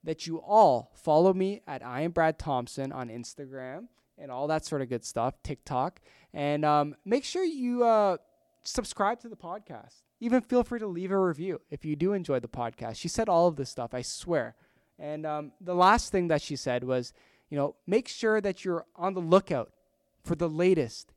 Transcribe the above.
that you all follow me at i am brad thompson on instagram and all that sort of good stuff tiktok and um, make sure you uh, subscribe to the podcast even feel free to leave a review if you do enjoy the podcast she said all of this stuff i swear and um, the last thing that she said was you know make sure that you're on the lookout for the latest